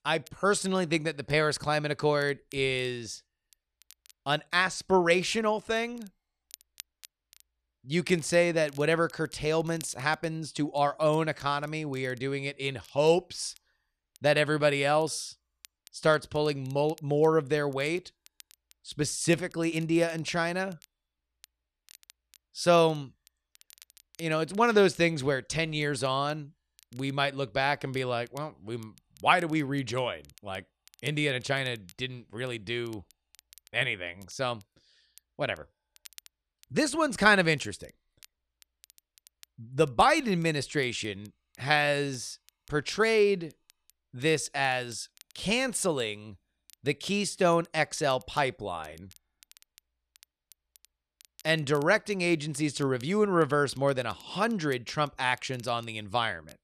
I personally think that the Paris Climate Accord is an aspirational thing. You can say that whatever curtailments happens to our own economy, we are doing it in hopes that everybody else starts pulling mo- more of their weight. Specifically, India and China. So, you know, it's one of those things where 10 years on, we might look back and be like, well, we, why do we rejoin? Like, India and China didn't really do anything. So, whatever. This one's kind of interesting. The Biden administration has portrayed this as canceling. The Keystone XL pipeline and directing agencies to review and reverse more than 100 Trump actions on the environment.